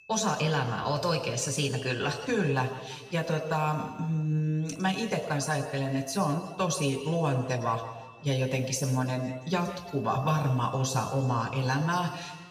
osa elämää. Oot oikeassa siinä kyllä. Kyllä. Ja tota, mm, mä itse kanssa ajattelen, että se on tosi luonteva ja jotenkin semmoinen jatkuva, varma osa omaa elämää